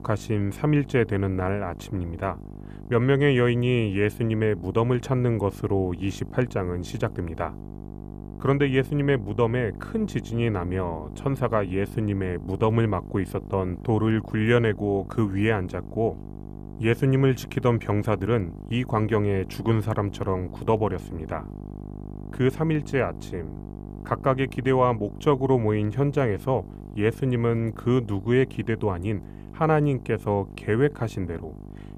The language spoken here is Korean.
3일째 되는 날 아침입니다. 몇 명의 여인이 예수님의 무덤을 찾는 것으로 28장은 시작됩니다. 그런데 예수님의 무덤에 큰 지진이 나며 천사가 예수님의 무덤을 막고 있었던 돌을 굴려내고 그 위에 앉았고 예수님을 지키던 병사들은 이 광경에 죽은 사람처럼 굳어버렸습니다. 그 3일째 아침, 각각의 기대와 목적으로 모인 현장에서 예수님은 그 누구의 기대도 아닌 하나님께서 계획하신 대로